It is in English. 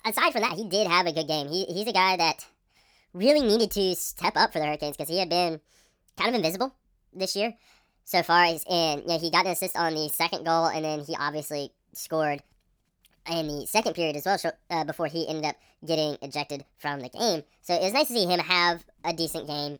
aside from that, he did have a good game. He he's a guy that really needed to step up for the hurricanes because he had been kind of invisible this year so far as and you know he got an assist on the second goal and then he obviously scored in the second period as well uh, before he ended up getting ejected from the game so it was nice to see him have a decent game